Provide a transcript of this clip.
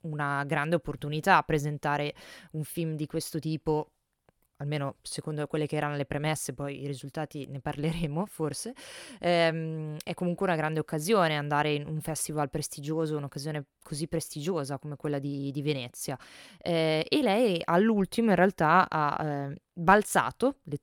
una grande opportunità a presentare un film di questo tipo almeno secondo quelle che erano le premesse, poi i risultati ne parleremo forse, ehm, è comunque una grande occasione andare in un festival prestigioso, un'occasione così prestigiosa come quella di, di Venezia. E lei all'ultimo in realtà ha... Eh, Balzato